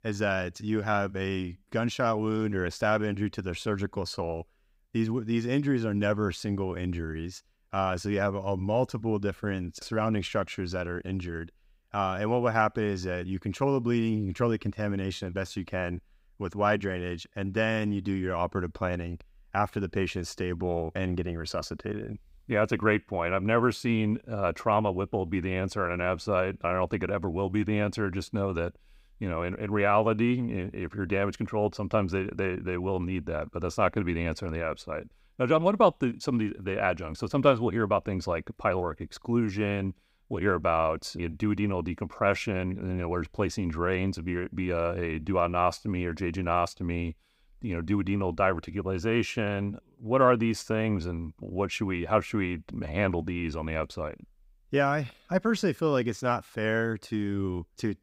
is that you have a gunshot wound or a stab injury to the surgical sole, these, these injuries are never single injuries uh, so you have a, a multiple different surrounding structures that are injured uh, and what will happen is that you control the bleeding you control the contamination as best you can with wide drainage and then you do your operative planning after the patient is stable and getting resuscitated yeah that's a great point i've never seen uh, trauma whipple be the answer on an absite i don't think it ever will be the answer just know that you know, in, in reality, if you're damage controlled, sometimes they, they, they will need that, but that's not going to be the answer on the upside. Now, John, what about the, some of the, the adjuncts? So sometimes we'll hear about things like pyloric exclusion. We'll hear about you know, duodenal decompression. You know, Where's placing drains via, via a duodenostomy or jejunostomy? You know, duodenal diverticulization. What are these things, and what should we? How should we handle these on the upside? Yeah, I, I personally feel like it's not fair to, to